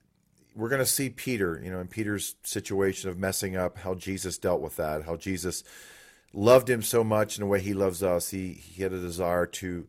we're going to see Peter, you know, in Peter's situation of messing up, how Jesus dealt with that, how Jesus. Loved him so much in the way he loves us. He, he had a desire to